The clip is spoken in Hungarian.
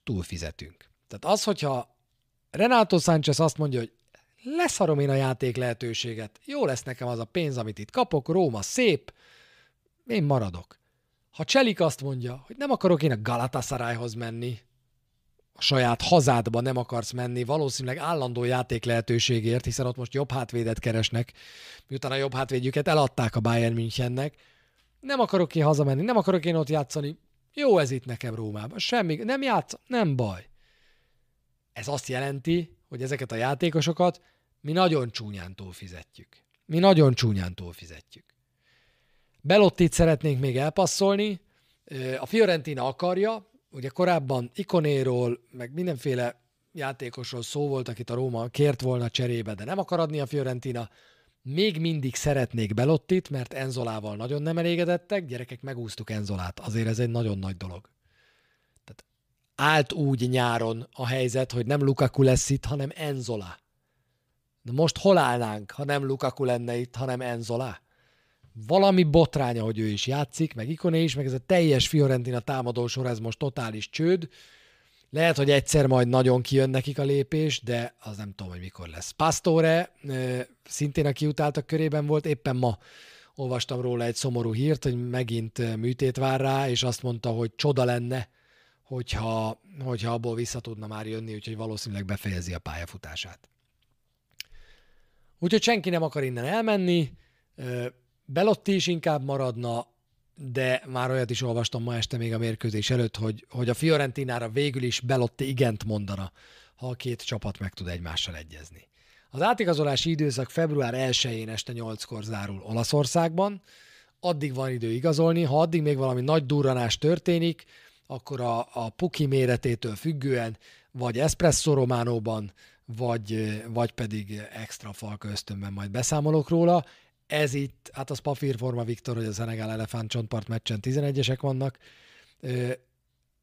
túlfizetünk. Tehát az, hogyha Renato Sánchez azt mondja, hogy leszarom én a játék lehetőséget, jó lesz nekem az a pénz, amit itt kapok, Róma szép, én maradok. Ha Cselik azt mondja, hogy nem akarok én a Galatasarayhoz menni, a saját hazádba nem akarsz menni, valószínűleg állandó játék lehetőségért, hiszen ott most jobb hátvédet keresnek, miután a jobb hátvédjüket eladták a Bayern Münchennek. Nem akarok én hazamenni, nem akarok én ott játszani. Jó ez itt nekem Rómában, semmi, nem játsz, nem baj. Ez azt jelenti, hogy ezeket a játékosokat mi nagyon csúnyántól fizetjük. Mi nagyon csúnyántól fizetjük. belotti szeretnék szeretnénk még elpasszolni, a Fiorentina akarja ugye korábban Ikonéról, meg mindenféle játékosról szó volt, akit a Róma kért volna cserébe, de nem akar adni a Fiorentina. Még mindig szeretnék Belottit, mert Enzolával nagyon nem elégedettek, gyerekek megúztuk Enzolát, azért ez egy nagyon nagy dolog. Tehát állt úgy nyáron a helyzet, hogy nem Lukaku lesz itt, hanem Enzola. De most hol állnánk, ha nem Lukaku lenne itt, hanem Enzola? valami botránya, hogy ő is játszik, meg Ikoné is, meg ez a teljes Fiorentina támadósor, ez most totális csőd. Lehet, hogy egyszer majd nagyon kijön nekik a lépés, de az nem tudom, hogy mikor lesz. Pastore szintén utált a kiutáltak körében volt, éppen ma olvastam róla egy szomorú hírt, hogy megint műtét vár rá, és azt mondta, hogy csoda lenne, hogyha, hogyha abból vissza tudna már jönni, úgyhogy valószínűleg befejezi a pályafutását. Úgyhogy senki nem akar innen elmenni, Belotti is inkább maradna, de már olyat is olvastam ma este még a mérkőzés előtt, hogy, hogy a Fiorentinára végül is Belotti igent mondana, ha a két csapat meg tud egymással egyezni. Az átigazolási időszak február 1-én este 8-kor zárul Olaszországban. Addig van idő igazolni, ha addig még valami nagy durranás történik, akkor a, a puki méretétől függően vagy Espresso szorománóban, vagy, vagy pedig extra falköztömben majd beszámolok róla. Ez itt, hát az papírforma Viktor, hogy a Zenegál Elefánt csontpart meccsen 11-esek vannak.